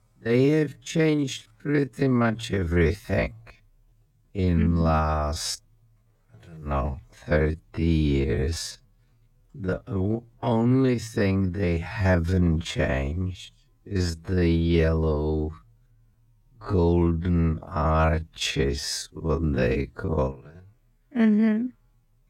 they have changed pretty much everything in mm-hmm. last I don't know thirty years. The only thing they haven't changed is the yellow golden arches, what they call it. Mm-hmm.